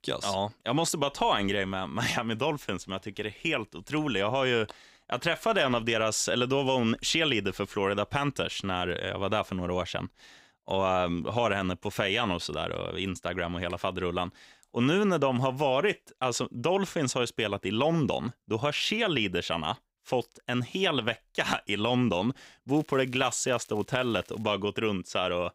Ja, jag måste bara ta en grej med Miami Dolphins som jag tycker är helt otrolig. Jag, har ju, jag träffade en av deras, eller då var hon cheerleader för Florida Panthers när jag var där för några år sedan. Och har henne på fejan och sådär och Instagram och hela fadderullan. Och nu när de har varit, alltså Dolphins har ju spelat i London, då har cheerleadersarna fått en hel vecka i London, bo på det glassigaste hotellet och bara gått runt så här och